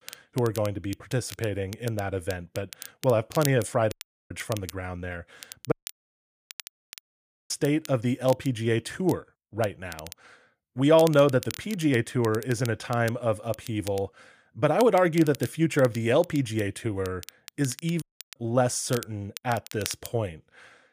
who are going to be participating in that event. But we'll have plenty of Friday coverage from the ground there. But state of the LPGA Tour. Right now, we all know that the PGA Tour is in a time of upheaval, but I would argue that the future of the LPGA Tour is even less certain at this point.